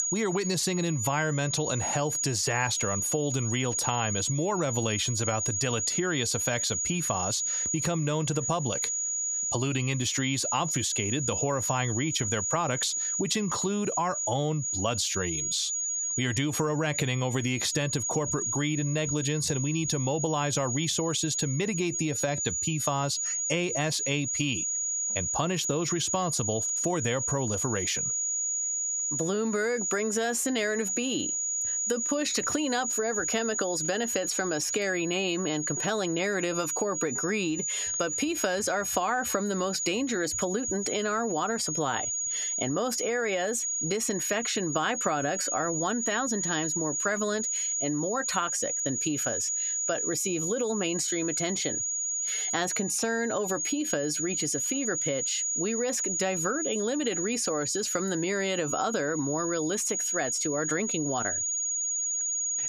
We are witnessing an environmental and health disaster unfold in real time as more revelations about the deleterious effects of PFAS become known to the public. Polluting industries obfuscated the horrifying reach of their products, which include our own bloodstreams. We are due for a reckoning over the extent of corporate greed and negligence, and we need to mobilize our resources to mitigate the effect of PFAS ASAP and punish those responsible for their proliferation. Bloomberg brings us an errand of B. The push to clean up forever chemicals benefits from a scary name and compelling narrative of corporate greed, but PFAS are far from the most dangerous pollutant in our water supply. In most areas, disinfection byproducts are 1,000 times more prevalent and more toxic than PFAS, but receive little mainstream attention. As concern over PFAS reaches a fever pitch, we risk diverting limited resources from the myriad of other, more realistic threats to our drinking water.